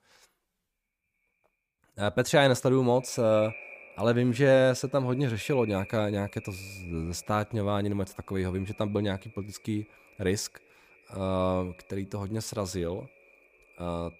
Petře, já je nesleduju moc, ale vím, že se tam hodně řešilo nějaká, nějaké to zestátňování z- nebo něco takového. Vím, že tam byl nějaký politický risk, který to hodně srazil.